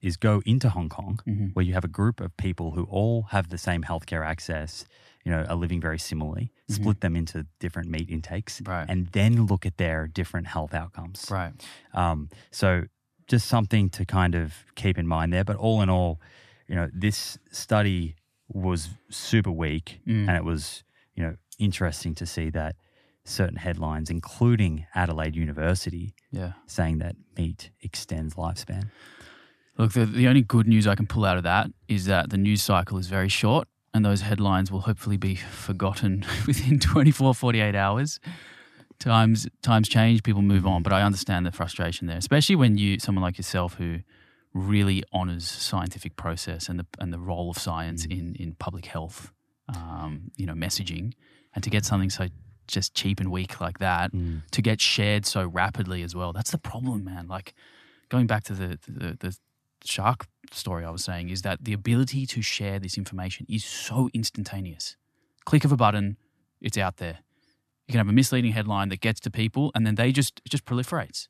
is go into hong kong mm-hmm. where you have a group of people who all have the same healthcare access you know are living very similarly mm-hmm. split them into different meat intakes right. and then look at their different health outcomes right um, so Just something to kind of keep in mind there. But all in all, you know, this study was super weak Mm. and it was, you know, interesting to see that certain headlines, including Adelaide University, saying that meat extends lifespan. Look, the the only good news I can pull out of that is that the news cycle is very short and those headlines will hopefully be forgotten within 24, 48 hours. Times, times change, people move on, but I understand the frustration there, especially when you someone like yourself who really honors scientific process and the, and the role of science mm-hmm. in, in public health, um, you know, messaging, and to get something so just cheap and weak like that mm-hmm. to get shared so rapidly as well. That's the problem, man. Like going back to the, the, the shark story I was saying, is that the ability to share this information is so instantaneous. Click of a button, it's out there. You can have a misleading headline that gets to people, and then they just it just proliferates.